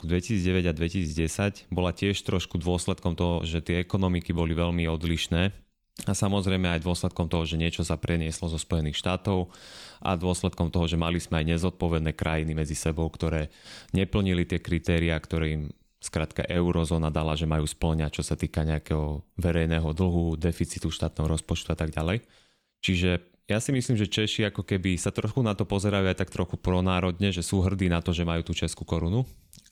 2009 a 2010 bola tiež trošku dôsledkom toho, že tie ekonomiky boli veľmi odlišné, a samozrejme aj dôsledkom toho, že niečo sa prenieslo zo Spojených štátov a dôsledkom toho, že mali sme aj nezodpovedné krajiny medzi sebou, ktoré neplnili tie kritériá, ktoré im skrátka eurozóna dala, že majú splňať, čo sa týka nejakého verejného dlhu, deficitu štátnom rozpočtu a tak ďalej. Čiže ja si myslím, že Češi ako keby sa trochu na to pozerajú aj tak trochu pronárodne, že sú hrdí na to, že majú tú českú korunu.